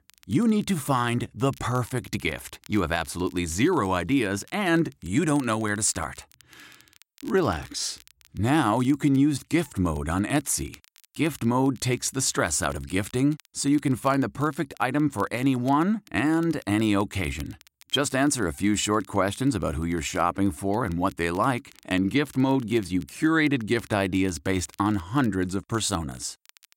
You need to find the perfect gift. You have absolutely zero ideas and you don't know where to start. Relax. Now you can use gift mode on Etsy. Gift mode takes the stress out of gifting so you can find the perfect item for anyone and any occasion. Just answer a few short questions about who you're shopping for and what they like, and gift mode gives you curated gift ideas based on hundreds of personas.